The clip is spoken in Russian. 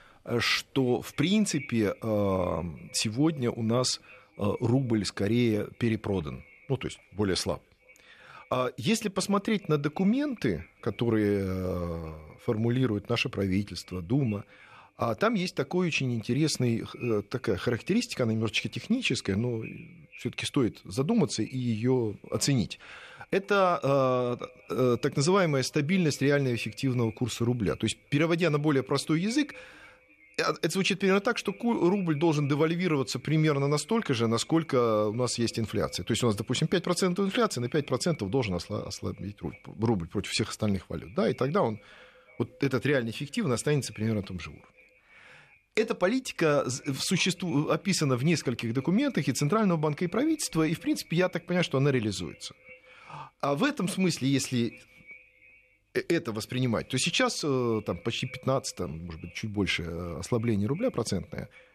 что в принципе сегодня у нас рубль скорее перепродан, ну то есть более слаб. Если посмотреть на документы, которые формулирует наше правительство, ДУМА, там есть такой очень интересный, такая очень интересная характеристика, она немножечко техническая, но все-таки стоит задуматься и ее оценить. Это так называемая стабильность реально эффективного курса рубля. То есть, переводя на более простой язык, это звучит примерно так, что рубль должен девальвироваться примерно настолько же, насколько у нас есть инфляция. То есть у нас, допустим, 5% инфляции на 5% должен ослабить рубль против всех остальных валют. Да, и тогда он, вот этот реально эффективно останется примерно на том же уровне. Эта политика в существу, описана в нескольких документах и Центрального банка, и правительства, и, в принципе, я так понимаю, что она реализуется. А в этом смысле, если. Это воспринимать, то сейчас там почти 15, там, может быть, чуть больше ослабление рубля процентное,